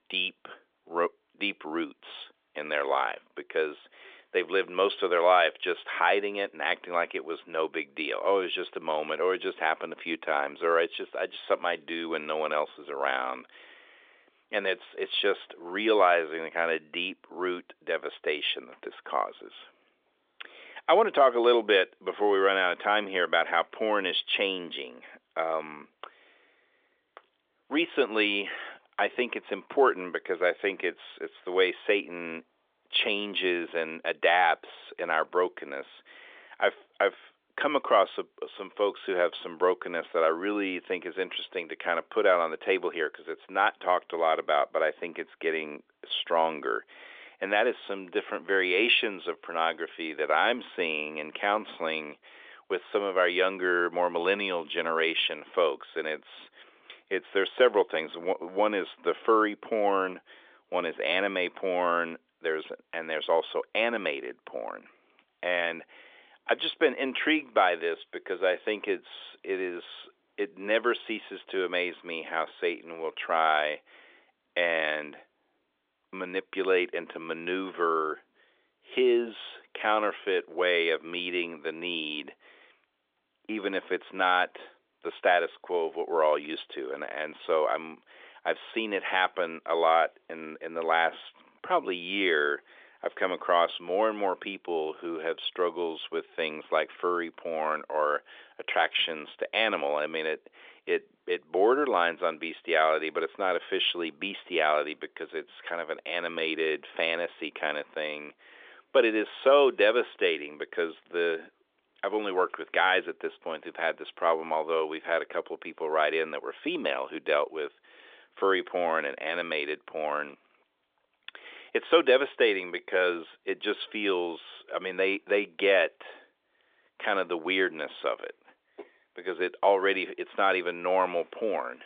deep deep roots in their life because they've lived most of their life just hiding it and acting like it was no big deal. Oh, it was just a moment, or it just happened a few times, or it's just I just something I do when no one else is around. And it's, it's just realizing the kind of deep root devastation that this causes. I want to talk a little bit before we run out of time here about how porn is changing. Um, recently, I think it's important because I think it's, it's the way Satan changes and adapts in our brokenness. I've. I've come across some folks who have some brokenness that I really think is interesting to kind of put out on the table here cuz it's not talked a lot about but I think it's getting stronger. And that is some different variations of pornography that I'm seeing in counseling with some of our younger more millennial generation folks and it's it's there's several things. One is the furry porn, one is anime porn, there's and there's also animated porn. And I've just been intrigued by this because I think it's it is it never ceases to amaze me how Satan will try and manipulate and to maneuver his counterfeit way of meeting the need, even if it's not the status quo of what we're all used to. And and so I'm I've seen it happen a lot in, in the last probably year. I've come across more and more people who have struggles with things like furry porn or attractions to animal. I mean it it it borderlines on bestiality, but it's not officially bestiality because it's kind of an animated fantasy kind of thing. But it is so devastating because the I've only worked with guys at this point who've had this problem, although we've had a couple of people write in that were female who dealt with furry porn and animated porn. It's so devastating because it just feels. I mean, they, they get kind of the weirdness of it because it already it's not even normal porn.